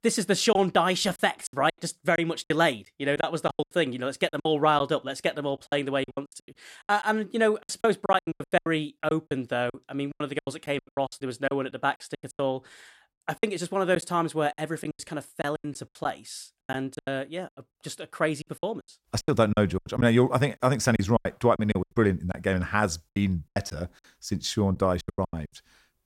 this is the sean dyche effects right just very much delayed you know that was the whole thing you know let's get them all riled up let's get them all playing the way he wants to uh, and you know i suppose brighton were very open though i mean one of the goals that came across there was no one at the back stick at all i think it's just one of those times where everything just kind of fell into place and uh, yeah a, just a crazy performance i still don't know george i mean you're, i think, I think Sunny's right dwight mcneil was brilliant in that game and has been better since sean dyche arrived